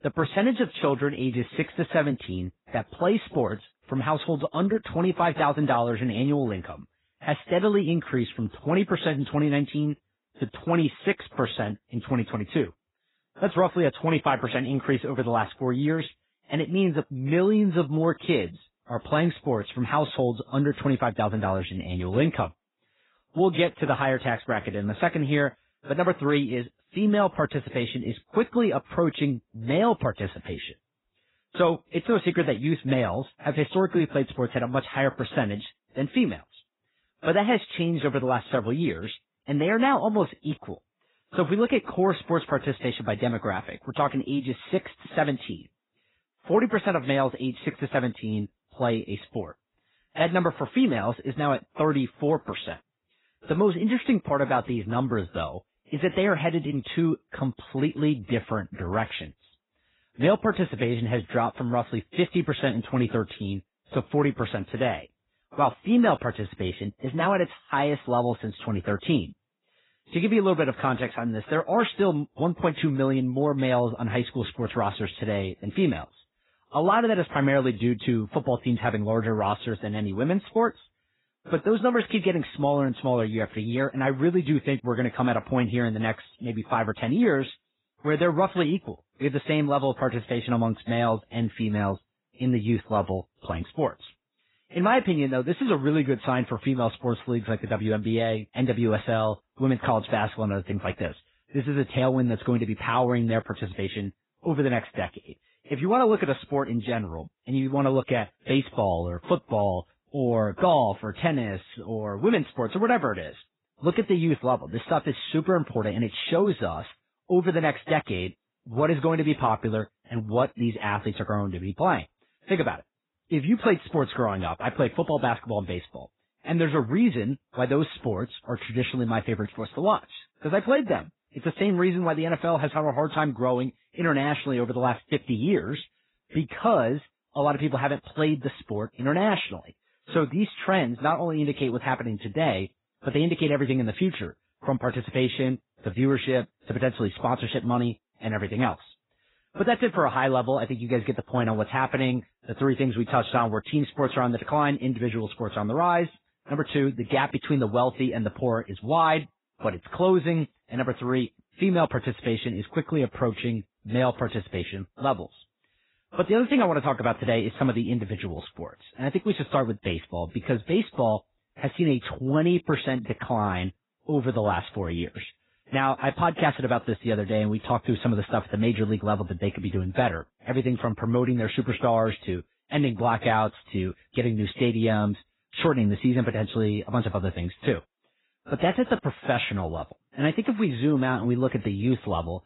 the percentage of children ages 6 to 17 that play sports from households under $25,000 in annual income has steadily increased from 20% in 2019 to 26% in 2022. That's roughly a 25% increase over the last four years, and it means millions of more kids. Are playing sports from households under $25,000 in annual income. We'll get to the higher tax bracket in a second here. But number three is female participation is quickly approaching male participation. So it's no secret that youth males have historically played sports at a much higher percentage than females. But that has changed over the last several years, and they are now almost equal. So if we look at core sports participation by demographic, we're talking ages six to 17. 40% of males aged six to 17. Play a sport. That number for females is now at 34%. The most interesting part about these numbers, though, is that they are headed in two completely different directions. Male participation has dropped from roughly 50% in 2013 to 40% today, while female participation is now at its highest level since 2013. To give you a little bit of context on this, there are still 1.2 million more males on high school sports rosters today than females. A lot of that is primarily due to football teams having larger rosters than any women's sports. But those numbers keep getting smaller and smaller year after year. And I really do think we're going to come at a point here in the next maybe five or 10 years where they're roughly equal. We have the same level of participation amongst males and females in the youth level playing sports. In my opinion, though, this is a really good sign for female sports leagues like the WNBA, NWSL, women's college basketball, and other things like this. This is a tailwind that's going to be powering their participation. Over the next decade, if you want to look at a sport in general and you want to look at baseball or football or golf or tennis or women's sports or whatever it is, look at the youth level. This stuff is super important and it shows us over the next decade what is going to be popular and what these athletes are going to be playing. Think about it. If you played sports growing up, I played football, basketball, and baseball. And there's a reason why those sports are traditionally my favorite sports to watch because I played them it's the same reason why the nfl has had a hard time growing internationally over the last 50 years because a lot of people haven't played the sport internationally so these trends not only indicate what's happening today but they indicate everything in the future from participation to viewership to potentially sponsorship money and everything else but that's it for a high level i think you guys get the point on what's happening the three things we touched on were team sports are on the decline individual sports are on the rise number two the gap between the wealthy and the poor is wide but it's closing. And number three, female participation is quickly approaching male participation levels. But the other thing I want to talk about today is some of the individual sports. And I think we should start with baseball because baseball has seen a 20% decline over the last four years. Now, I podcasted about this the other day and we talked through some of the stuff at the major league level that they could be doing better. Everything from promoting their superstars to ending blackouts to getting new stadiums, shortening the season, potentially a bunch of other things too but that's at the professional level and i think if we zoom out and we look at the youth level